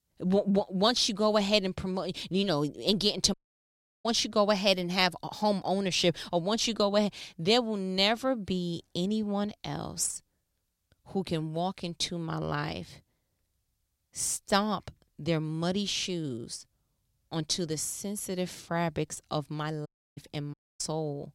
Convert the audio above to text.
once you go ahead and promote you know and get into once you go ahead and have a home ownership or once you go ahead there will never be anyone else who can walk into my life stomp their muddy shoes onto the sensitive fabrics of my life and my soul